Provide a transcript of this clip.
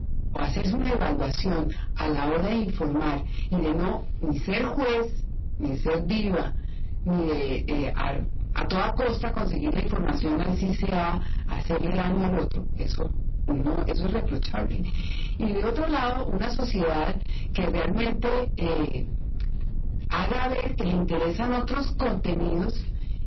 O hacerse una evaluación a la hora de informar, y de no ni ser juez, ni ser diva, ni de eh, a, a toda costa conseguir la información así sea hacerle daño al otro. Eso no, eso es reprochable. Y de otro lado, una sociedad que realmente eh, haga ver que le interesan otros contenidos